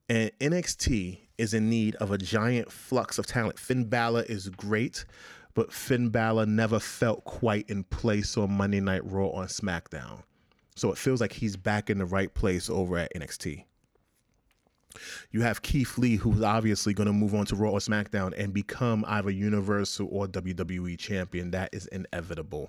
and NXT is in need of a giant flux of talent. Finn Balor is great, but Finn Balor never felt quite in place on Monday Night Raw on SmackDown, so it feels like he's back in the right place over at NXT. You have Keith Lee, who's obviously going to move on to Raw or SmackDown and become either Universal or WWE Champion. That is inevitable.